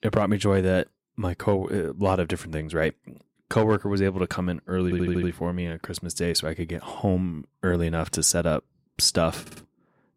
it brought me joy that my co a lot of different things. Right, coworker was able to come in early for me on Christmas Day, so I could get home early enough to set up stuff